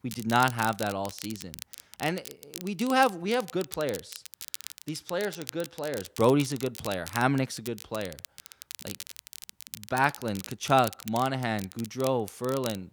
we did not have that all season, and we do have, we have good players. These players are good players. Brody's a good player. Hammonick's a good player. Like Backlund, Kachuk, Monahan, Goudreau, Ferland,